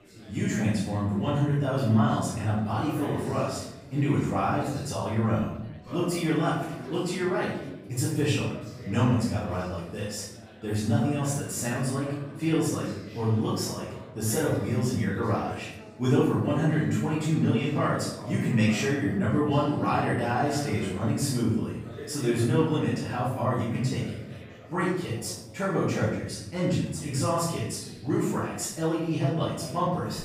you transformed 100,000 miles and a body full of rust into a drive that's all your own. Look to your left, look to your right. It's official. No one's got a ride like this. There's nothing else that sounds like, feels like, or looks like the set of wheels in your garage. With over 122 million parts, you can make sure your number one ride or die stays running smoothly. So there's no limit to how far you can take it. Brake kits, turbochargers, engines, exhaust kits, roof racks, LED headlights, bumpers,